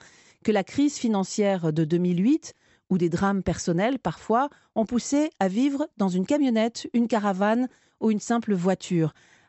que la crise financière de 2008, ou des drames personnels parfois, ont poussé à vivre dans une camionnette, une caravane ou une simple voiture.